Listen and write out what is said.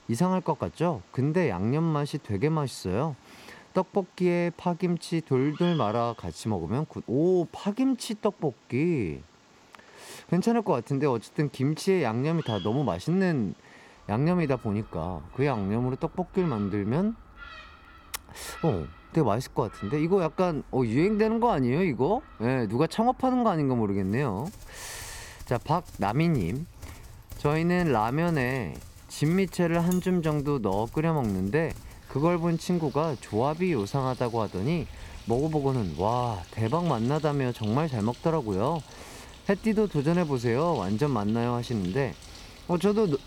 이상할 것 같죠? 근데 양념 맛이 되게 맛있어요. 떡볶이에 파김치 돌돌 말아 같이 먹으면 구- 오 파김치 떡볶이. 괜찮을 것 같은데 어쨌든 김치의 양념이 다 너무 맛있는 양념이다 보니까 그 양념으로 떡볶이를 만들면 어 되게 맛있을 것 같은데 이거 약간 어 유행되는 거 아니에요 이거? 예, 네, 누가 창업하는 거 아닌가 모르겠네요. 자 박나미님 저희는 라면에 진미채를 한줌 정도 넣어 끓여 먹는데 그걸 본 친구가 조합이 요상하다고 하더니 먹어보고는 와 대박 만나다며 정말 잘 먹더라고요. 햇띠도 도전해 보세요. 완전 맞나요 하시는데, 어 저도 너,